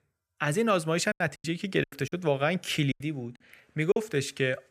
از این آزمایش هم نتیجه که گرفته شد واقعا کلیدی بود میگفتش